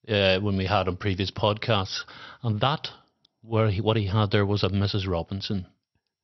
uh, when we had on previous podcasts. And that, where he, what he had there was a Mrs. Robinson.